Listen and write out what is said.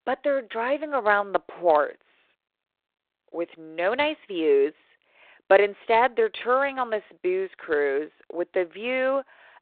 but they're driving around the ports with no nice views, but instead they're touring on this booze cruise with the view